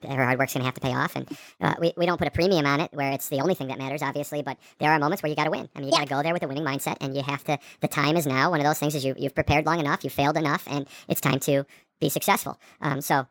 her hard work's gonna have to pay off. And uh, we, we don't put a premium on it where it's the only thing that matters, obviously, but there are moments where you gotta win. I mean you yeah. gotta go there with a the winning mindset and you have to the time is now one of those things is you you've prepared long enough, you have failed enough, and it's time to be successful, um so